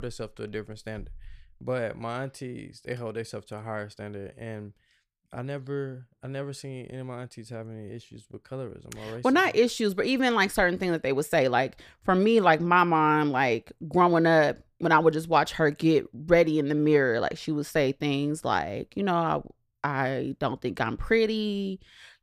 herself to a different standard. But my aunties, they hold themselves to a higher standard. And I never, I never seen any of my aunties have any issues with colorism or racism. Well, not issues, but even like certain things that they would say. Like for me, like my mom, like growing up, when I would just watch her get ready in the mirror, like she would say things like, you know, I, I don't think I'm pretty.